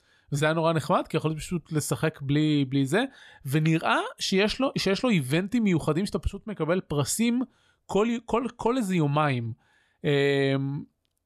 זה היה נורא נחמד כי יכול להיות פשוט לשחק בלי, בלי זה ונראה שיש לו, שיש לו איבנטים מיוחדים שאתה פשוט מקבל פרסים. כל, כל, כל איזה יומיים um,